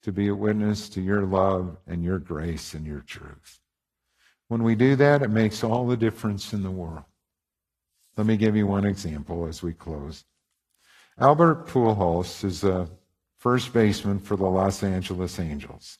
to be a witness to your love and your grace and your truth when we do that it makes all the difference in the world let me give you one example as we close albert poolhouse is a first baseman for the los angeles angels